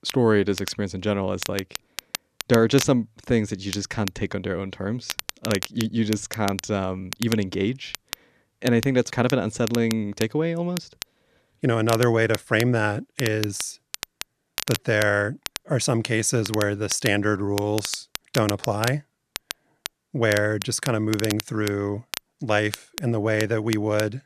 story, this experience in general, is like there are just some things that you just can't take on their own terms. Like you, you just can't um, even engage. And I think that's kind of an unsettling takeaway almost. You know, another way to frame that is that there are some cases where the standard rules don't apply where just kind of moving through life in the way that we would